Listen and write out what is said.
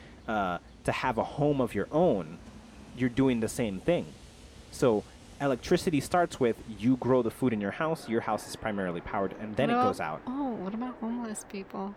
to have a home of your own you're doing the same thing so electricity starts with you grow the food in your house your house is primarily powered and then well, it goes out oh what about homeless people